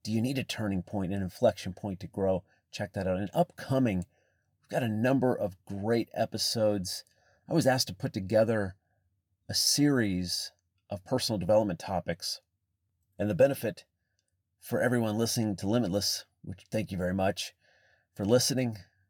Do you need a turning point, an inflection point to grow? Check that out. And upcoming, we've got a number of great episodes. I was asked to put together a series of personal development topics. And the benefit for everyone listening to Limitless, which thank you very much for listening,